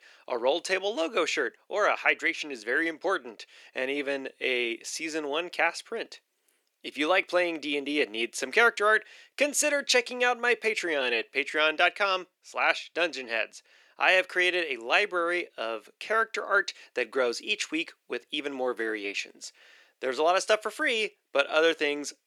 a Roll Table logo shirt, or a hydration is very important and even a season 1 cast print. If you like playing D&D and need some character art, consider checking out my Patreon at patreon.com/dungeonheads. I have created a library of character art that grows each week with even more variations. There's a lot of stuff for free. But other things